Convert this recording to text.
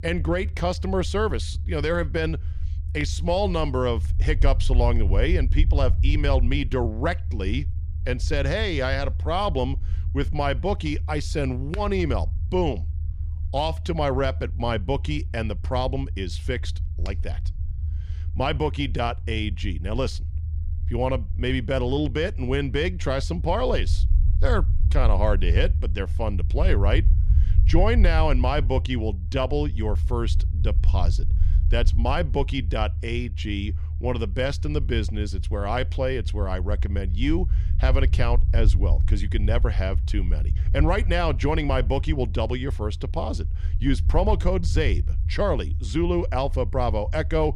and great customer service. You know, there have been a small number of hiccups along the way, and people have emailed me directly and said, Hey, I had a problem with my bookie. I send one email, boom, off to my rep at my bookie, and the problem is fixed like that. MyBookie.ag. Now listen, if you want to maybe bet a little bit and win big, try some parlays. They're kind of hard to hit, but they're fun to play, right? Join now, and MyBookie will double your first deposit. That's mybookie.ag, one of the best in the business. It's where I play. It's where I recommend you have an account as well because you can never have too many. And right now, joining mybookie will double your first deposit. Use promo code ZABE, Charlie, Zulu, Alpha, Bravo, Echo